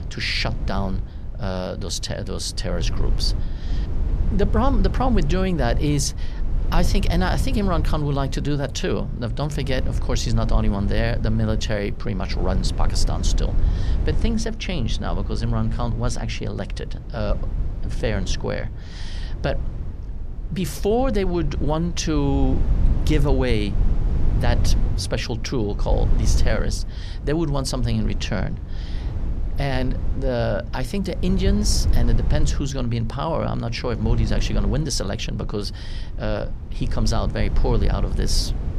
to shut down uh, those those terrorist groups. The problem the problem with doing that is, I think, and I think Imran Khan would like to do that too. Don't forget, of course, he's not the only one there. The military pretty much runs Pakistan still, but things have changed now because Imran Khan was actually elected. uh, Fair and square. But before they would want to give away that special tool called these terrorists, they would want something in return. And the, I think the Indians, and it depends who's going to be in power, I'm not sure if Modi's actually going to win this election because uh, he comes out very poorly out of this